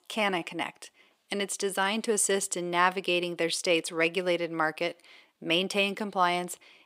CannaConnect, and it's designed to assist in navigating their state's regulated market, maintain compliance,